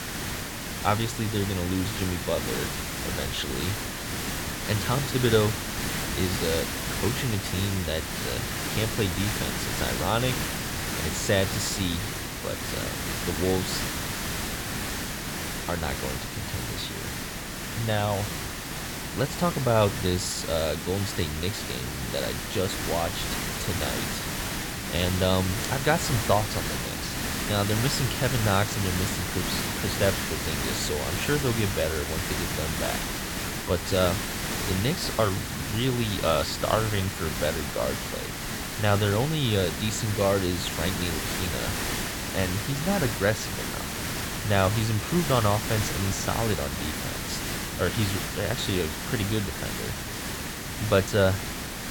obviously they're going to lose Jimmy Butler eventually. And Tom Thibodeau is uh, coaching a team that uh, can't play defense. It's ironic, and it's sad to see. But uh, the Wolves are not going to contend this year. Now, let's talk about this uh, Golden State Knicks game that I just watched tonight. And um, I've got some thoughts on the Knicks. Now, they're missing Kevin Knox and they're missing Chris Steps Porzingis. So I'm sure they'll get better once they get them back. But uh, the Knicks are really uh, starving for better guard play. Now, their only uh, decent guard is Frank Nilakina. And he's not aggressive enough. Now, he's improved on offense and he's solid on defense. Or he's actually a pretty good defender. But, uh,